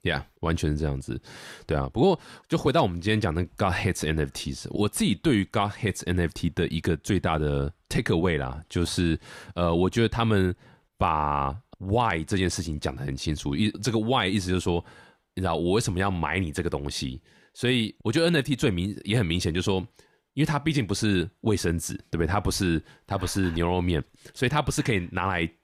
Yeah，完全是这样子。对啊，不过就回到我们今天讲的 “God h a t s NFTs”，我自己对于 “God h a t s NFT” 的一个最大的 takeaway 啦，就是呃，我觉得他们把 why 这件事情讲得很清楚。一这个 why 意思就是说，你知道我为什么要买你这个东西？所以我觉得 NFT 最明也很明显，就是说。因为它毕竟不是卫生纸，对不对？它不是，它不是牛肉面，所以它不是可以拿来